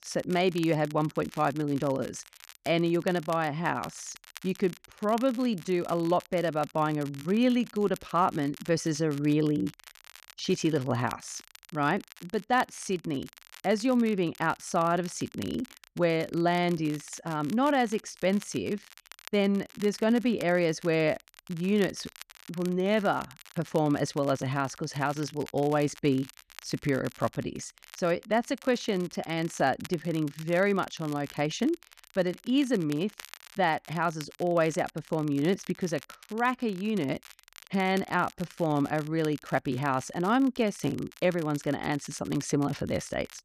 maybe you had one point five million dollars and you're going to buy a house, you could probably do a lot better by buying a really good apartment versus a really. Shitty little house, right? But that's Sydney. As you're moving outside of Sydney, where land is um, not as expensive, then there's going to be areas where units will never perform as well as a house because houses will always be superior properties. So that's a question to answer depending very much on location. But it is a myth that houses always outperform units because a cracker unit. Can outperform a really crappy house? And I'm guessing everyone's going to answer something similar for their states.